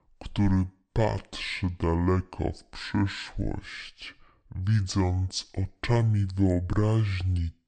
Który patrzy daleko w przyszłość, widząc oczami wyobraźni